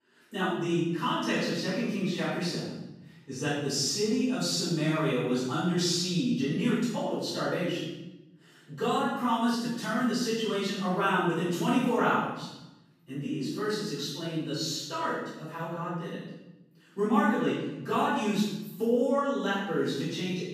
Now the context of 2 Kings chapter 7 is that the city of Samaria was under siege and near total starvation. God promised to turn the situation around within 24 hours, and these verses explain the start of how God did it. Remarkably, God used four lepers to change